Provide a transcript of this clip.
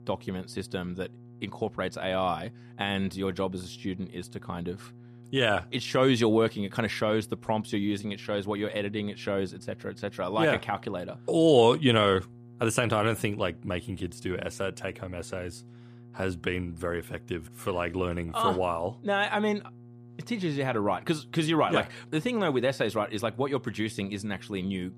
document system that incorporates AI. And your job as a student is to kind of yeah. It shows you're working it kind of shows the prompts you're using it shows what you're editing it shows etc cetera, etc cetera, like yeah. a calculator. Or, you know, at the same time I don't think like making kids do essay take home essays has been very effective for like learning for oh, a while. No, I mean it teaches you how to write because you're right. Yeah. Like The thing though with essays, right, is like what you're producing isn't actually new